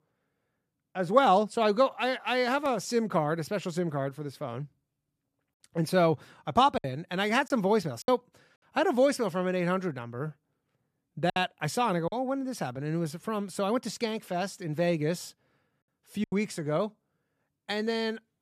as well so i go I, I have a sim card a special sim card for this phone and so i pop it in and i had some voicemail so i had a voicemail from an 800 number that i saw and i go oh when did this happen and it was from so i went to Skank Fest in vegas a few weeks ago and then